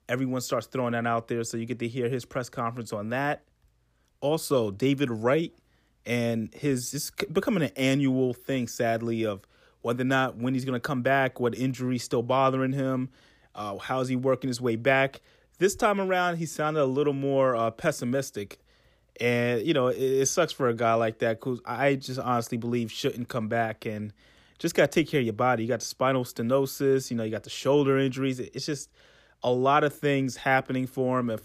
everyone starts throwing that out there so you get to hear his press conference on that also david wright and his It's becoming an annual thing sadly of whether or not when he's going to come back what injuries still bothering him uh, how's he working his way back this time around he sounded a little more uh, pessimistic and you know it, it sucks for a guy like that because i just honestly believe shouldn't come back and just got to take care of your body. You got the spinal stenosis, you know, you got the shoulder injuries. It's just a lot of things happening for him and